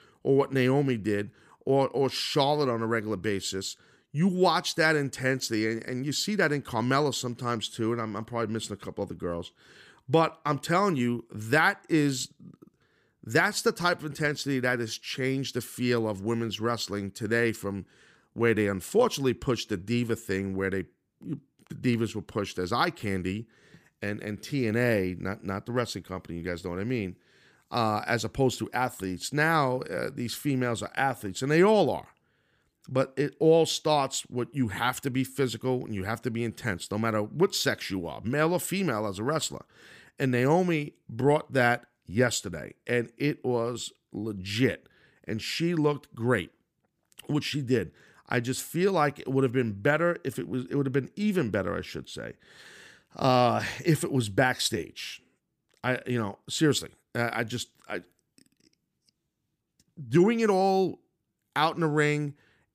or what Naomi did or, or Charlotte on a regular basis you watch that intensity and, and you see that in carmella sometimes too and I'm, I'm probably missing a couple other girls but i'm telling you that is that's the type of intensity that has changed the feel of women's wrestling today from where they unfortunately pushed the diva thing where they, the divas were pushed as eye candy and, and tna not, not the wrestling company you guys know what i mean uh, as opposed to athletes now uh, these females are athletes and they all are but it all starts. What you have to be physical and you have to be intense, no matter what sex you are, male or female, as a wrestler. And Naomi brought that yesterday, and it was legit, and she looked great, which she did. I just feel like it would have been better if it was. It would have been even better, I should say, uh, if it was backstage. I, you know, seriously, I just, I, doing it all out in the ring